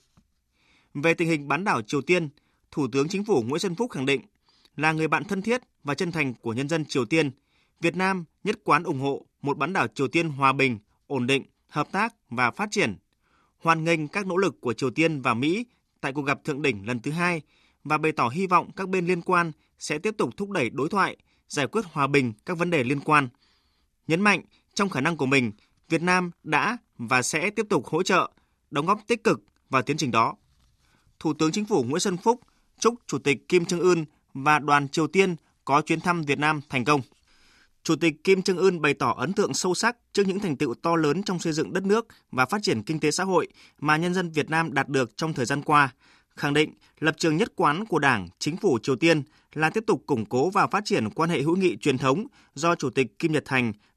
Về tình hình bán đảo Triều Tiên, Thủ tướng Chính phủ Nguyễn Xuân Phúc khẳng định là người bạn thân thiết và chân thành của nhân dân Triều Tiên. Việt Nam nhất quán ủng hộ một bán đảo Triều Tiên hòa bình, ổn định, hợp tác và phát triển, hoàn nghênh các nỗ lực của Triều Tiên và Mỹ tại cuộc gặp thượng đỉnh lần thứ hai và bày tỏ hy vọng các bên liên quan sẽ tiếp tục thúc đẩy đối thoại, giải quyết hòa bình các vấn đề liên quan. Nhấn mạnh trong khả năng của mình, Việt Nam đã và sẽ tiếp tục hỗ trợ, đóng góp tích cực vào tiến trình đó. Thủ tướng Chính phủ Nguyễn Xuân Phúc chúc Chủ tịch Kim Trương Un và đoàn Triều Tiên có chuyến thăm Việt Nam thành công. Chủ tịch Kim Trương Ưn bày tỏ ấn tượng sâu sắc trước những thành tựu to lớn trong xây dựng đất nước và phát triển kinh tế xã hội mà nhân dân Việt Nam đạt được trong thời gian qua, khẳng định lập trường nhất quán của Đảng, Chính phủ Triều Tiên là tiếp tục củng cố và phát triển quan hệ hữu nghị truyền thống do Chủ tịch Kim Nhật Thành